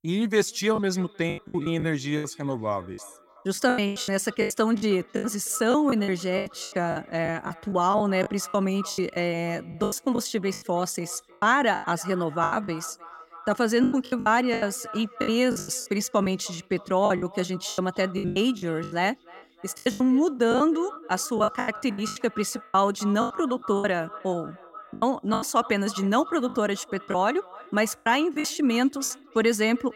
e investir ao mesmo tempo em energias renováveis? justamente nessa né, questão de transição energética é, atual né principalmente é, dos combustíveis fósseis para as renováveis está fazendo com que várias empresas principalmente de petróleo que a gente chama até de Majors né estejam mudando a sua característica principal de não produtora ou não, não só apenas de não produtora de petróleo mas para investimentos por exemplo